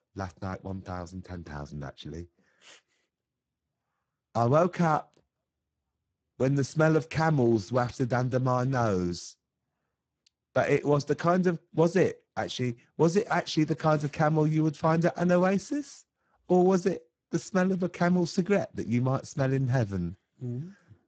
last night 1000 10,000, actually. i woke up when the smell of camels wafted under my nose. but it was the kind of, was it, actually, was it actually the kind of camel you would find at an oasis? or was it the smell of a camel cigarette that you might smell in heaven?